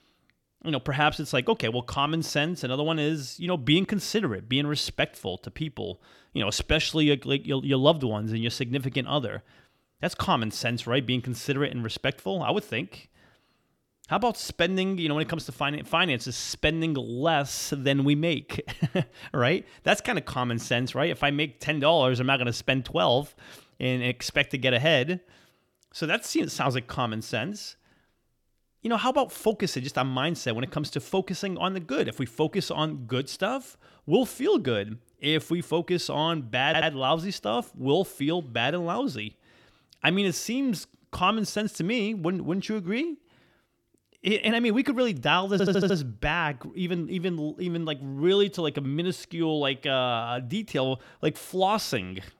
You know, perhaps it's like, okay, well, common sense. Another one is, you know, being considerate, being respectful to people, you know, especially like your loved ones and your significant other. That's common sense, right? Being considerate and respectful, I would think. How about spending, you know, when it comes to finances, finance spending less than we make, right? That's kind of common sense, right? If I make ten dollars, I'm not gonna spend twelve and expect to get ahead. So that seems sounds like common sense. You know, how about focusing just on mindset when it comes to focusing on the good? If we focus on good stuff, we'll feel good. If we focus on bad, lousy stuff, we'll feel bad and lousy i mean it seems common sense to me wouldn't, wouldn't you agree it, and i mean we could really dial this back even, even, even like really to like a minuscule like uh detail like flossing